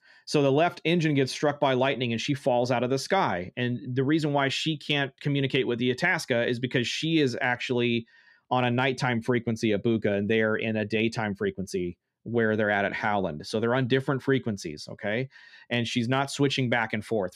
so the left engine gets struck by lightning and she falls out of the sky and the reason why she can't communicate with the ataska is because she is actually on a nighttime frequency at buka and they are in a daytime frequency where they're at at Howland. So they're on different frequencies, okay? And she's not switching back and forth